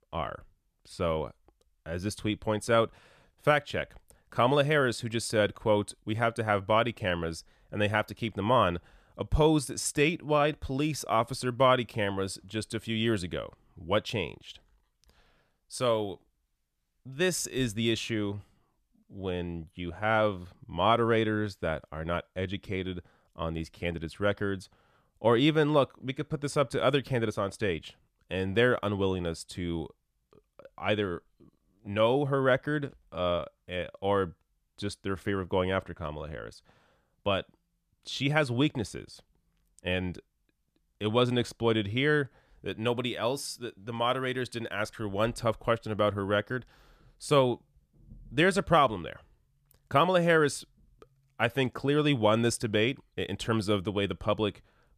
are so as this tweet points out fact check kamala harris who just said quote we have to have body cameras and they have to keep them on opposed statewide police officer body cameras just a few years ago what changed? So, this is the issue when you have moderators that are not educated on these candidates' records, or even look, we could put this up to other candidates on stage and their unwillingness to either know her record uh, or just their fear of going after Kamala Harris. But she has weaknesses, and it wasn't exploited here. That nobody else, the moderators didn't ask her one tough question about her record. So there's a problem there. Kamala Harris, I think, clearly won this debate in terms of the way the public